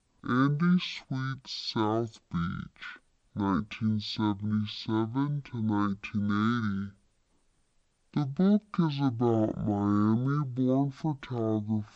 andy sweet's south beach nineteen seventy seven to nineteen eighty the book is about miami born